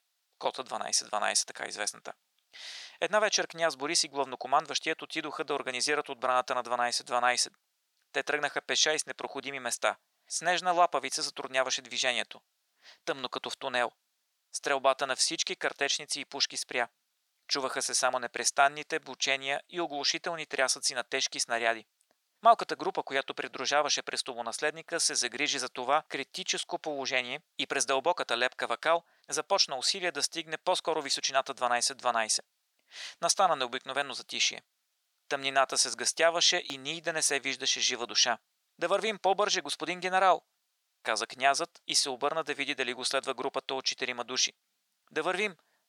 Кота 12.12, така е известната. Една вечер княз Борис и главнокомандващият отидоха да организират отбраната на 12.12. Те тръгнаха пеша и с непроходими места. Снежна лапавица затрудняваше движението. Тъмно като в тунел. Стрелбата на всички картечници и пушки спря. Чуваха се само непрестанните бучения и оглушителни трясъци на тежки снаряди. Малката група, която придружаваше престолонаследника, се загрижи за това критическо положение и през дълбоката лепка вакал започна усилия да стигне по-скоро височината 12-12. Настана необикновено затишие. Тъмнината се сгъстяваше и ни да не се виждаше жива душа. Да вървим по-бърже, господин генерал! каза князът и се обърна да види дали го следва групата от четирима души. Да вървим,